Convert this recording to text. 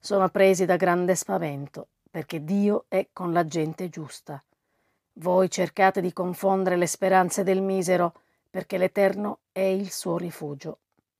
sono presi da grande spavento, perché Dio è con la gente giusta. Voi cercate di confondere le speranze del misero, perché l'Eterno è il suo rifugio.